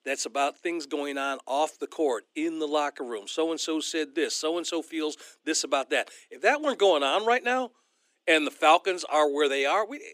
that's about things going on off the court in the locker room. So and so said this. So and so feels this about that. If that weren't going on right now, and the Falcons are where they are, we,